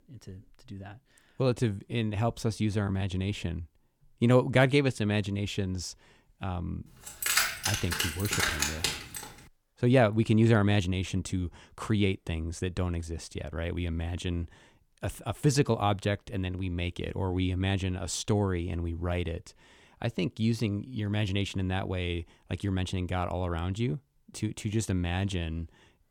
and to, to do that well it's a, it helps us use our imagination. You know, God gave us imaginations, um, I think, to worship Him with. So, yeah, we can use our imagination to create things that don't exist yet, right? We imagine a, a physical object and then we make it, or we imagine a story and we write it. I think using your imagination in that way, like you're mentioning God all around you, to, to just imagine.